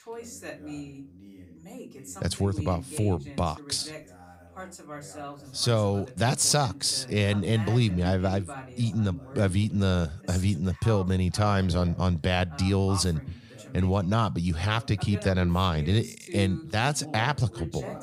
That's worth about 4 bucks. So that sucks and and believe me i've I've eaten the i've eaten the I've eaten the pill many times on on bad deals and and whatnot but you have to keep that in mind and it, and that's applicable